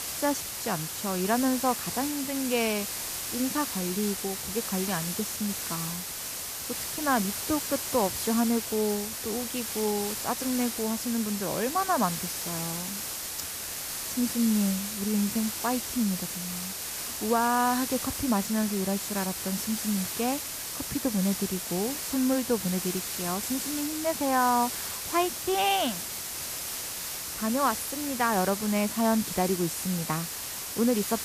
쉽지 않죠. 일하면서 가장 힘든 게 인사 관리이고, 고객 관리 아니겠습니까? 또 특히나 밑도 끝도 없이 화내고, 또 우기고, 짜증내고 하시는 분들 얼마나 많겠어요. 승수님, 우리 인생 파이팅입니다, 정말. 우아하게 커피 마시면서 일할 줄 알았던 승수님께 커피도 보내드리고, 선물도 보내드릴게요. 승수님 힘내세요. 화이팅! 다녀왔습니다. 여러분의 사연 기다리고 있습니다. 오늘